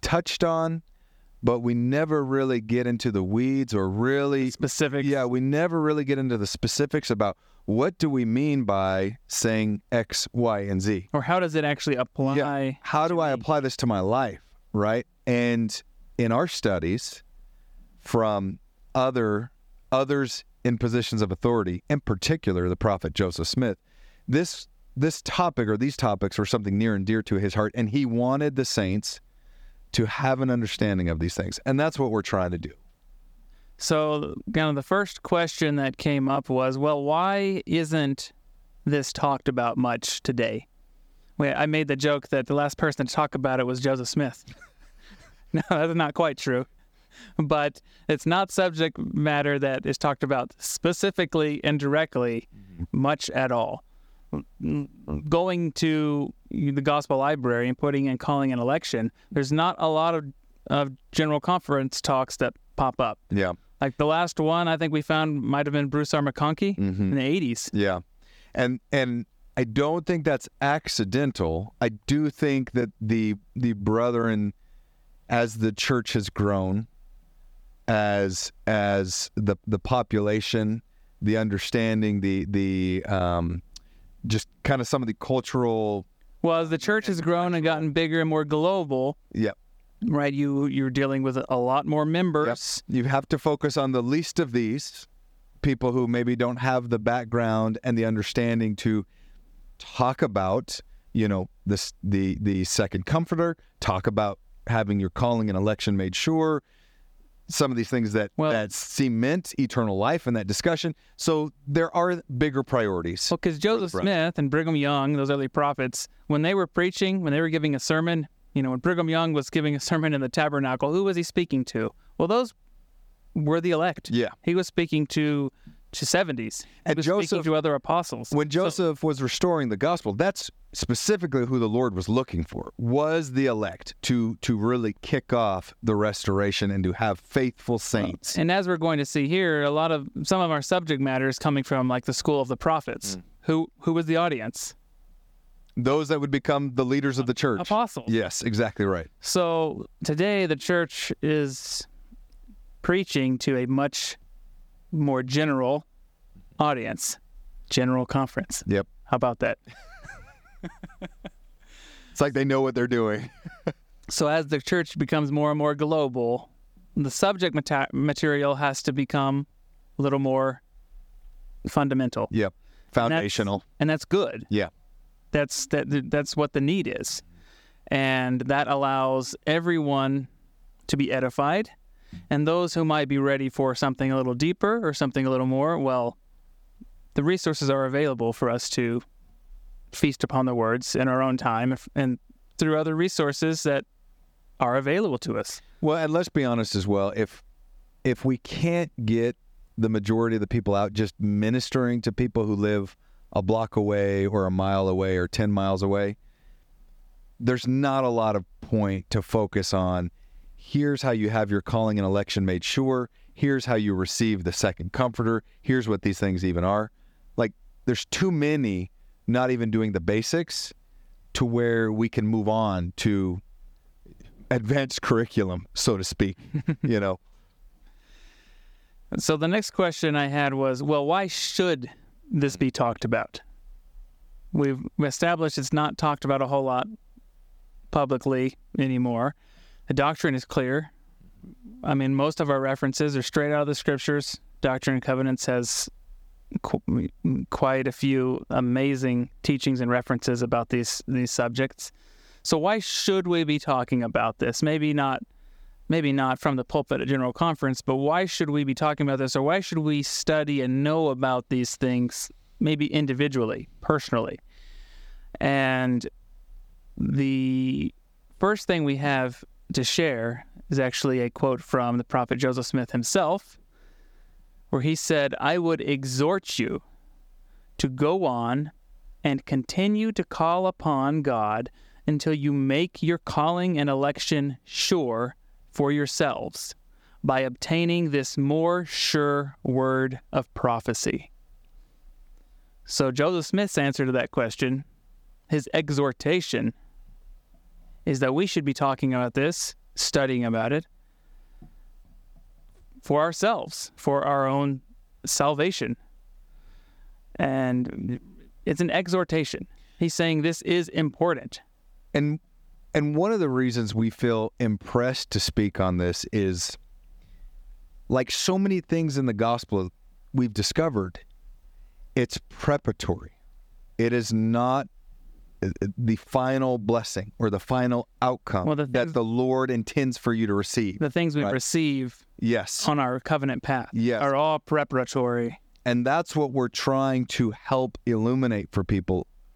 touched on but we never really get into the weeds or really specific yeah we never really get into the specifics about what do we mean by saying x y and z or how does it actually apply yeah. how do me? i apply this to my life right and in our studies from other others in positions of authority in particular the prophet joseph smith this this topic, or these topics, were something near and dear to his heart, and he wanted the saints to have an understanding of these things. And that's what we're trying to do. So, kind of the first question that came up was well, why isn't this talked about much today? I made the joke that the last person to talk about it was Joseph Smith. no, that's not quite true. But it's not subject matter that is talked about specifically and directly much at all going to the Gospel Library and putting and calling an election, there's not a lot of of general conference talks that pop up yeah like the last one I think we found might have been Bruce mcconkie mm-hmm. in the eighties yeah and and I don't think that's accidental. I do think that the the brethren as the church has grown as as the the population, the understanding the the um just kind of some of the cultural. Well, as the church has grown and gotten bigger and more global. Yeah. Right. You you're dealing with a lot more members. Yes. You have to focus on the least of these, people who maybe don't have the background and the understanding to talk about, you know, this the the second comforter. Talk about having your calling and election made sure. Some of these things that well, that cement eternal life in that discussion so there are bigger priorities because well, joseph smith and brigham young those early prophets when they were preaching when they were giving a sermon you know when brigham young was giving a sermon in the tabernacle who was he speaking to well those were the elect yeah he was speaking to to 70s and joseph to other apostles when joseph so, was restoring the gospel that's specifically who the Lord was looking for was the elect to, to really kick off the restoration and to have faithful saints. Uh, and as we're going to see here, a lot of some of our subject matter is coming from like the school of the prophets. Mm. Who who was the audience? Those that would become the leaders uh, of the church. Apostles. Yes, exactly right. So today the church is preaching to a much more general audience. General conference. Yep. How about that? It's like they know what they're doing. so as the church becomes more and more global, the subject material has to become a little more fundamental. Yep, foundational, and that's, and that's good. Yeah, that's that. That's what the need is, and that allows everyone to be edified, and those who might be ready for something a little deeper or something a little more. Well, the resources are available for us to feast upon the words in our own time and through other resources that are available to us. Well and let's be honest as well if if we can't get the majority of the people out just ministering to people who live a block away or a mile away or 10 miles away, there's not a lot of point to focus on Here's how you have your calling and election made sure here's how you receive the second comforter here's what these things even are like there's too many not even doing the basics to where we can move on to advanced curriculum so to speak you know so the next question i had was well why should this be talked about we've established it's not talked about a whole lot publicly anymore the doctrine is clear i mean most of our references are straight out of the scriptures doctrine and covenants has quite a few amazing teachings and references about these these subjects so why should we be talking about this maybe not maybe not from the pulpit at general conference but why should we be talking about this or why should we study and know about these things maybe individually personally and the first thing we have to share is actually a quote from the prophet joseph smith himself for he said, I would exhort you to go on and continue to call upon God until you make your calling and election sure for yourselves by obtaining this more sure word of prophecy. So, Joseph Smith's answer to that question, his exhortation, is that we should be talking about this, studying about it for ourselves for our own salvation and it's an exhortation he's saying this is important and and one of the reasons we feel impressed to speak on this is like so many things in the gospel we've discovered it's preparatory it is not the final blessing or the final outcome well, the th- that th- the lord intends for you to receive the things we right? receive Yes. On our covenant path. Yes. Are all preparatory. And that's what we're trying to help illuminate for people